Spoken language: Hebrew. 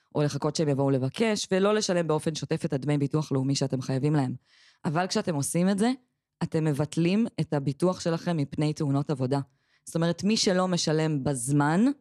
או לחכות שהם יבואו לבקש, ולא לשלם באופן שוטף את הדמי ביטוח לאומי שאתם חייבים להם. אבל כשאתם עושים את זה, אתם מבטלים את הביטוח שלכם מפני תאונות עבודה. זאת אומרת, מי שלא משלם בזמן,